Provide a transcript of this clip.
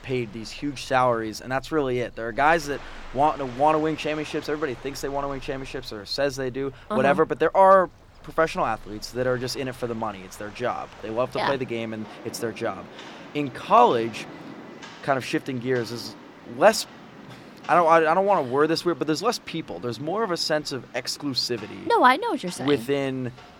paid these huge salaries and that's really it. There are guys that want to want to win championships. Everybody thinks they want to win championships or says they do, uh-huh. whatever, but there are professional athletes that are just in it for the money. It's their job. They love to yeah. play the game and it's their job. In college, kind of shifting gears is less I don't, I don't want to word this weird, but there's less people. There's more of a sense of exclusivity. No, I know what you're saying. Within